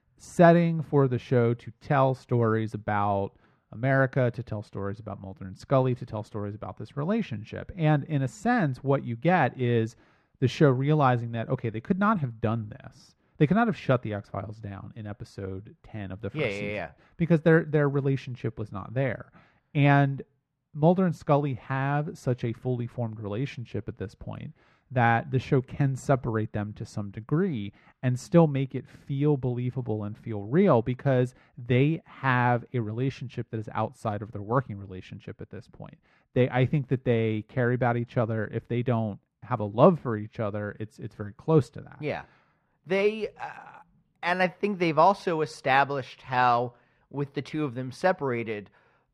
setting for the show to tell stories about america to tell stories about Mulder and Scully to tell stories about this relationship and in a sense what you get is the show realizing that okay they could not have done this they could not have shut the x-files down in episode 10 of the first yeah, yeah, yeah. season because their their relationship was not there and Mulder and Scully have such a fully formed relationship at this point that the show can separate them to some degree and still make it feel believable and feel real because they have a relationship that is outside of their working relationship at this point. They I think that they care about each other. If they don't have a love for each other, it's it's very close to that. Yeah. They uh, and I think they've also established how with the two of them separated,